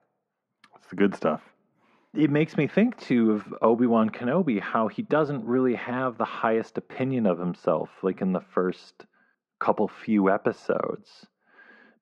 It's the good stuff. It makes me think, too, of Obi Wan Kenobi, how he doesn't really have the highest opinion of himself, like in the first. Couple few episodes.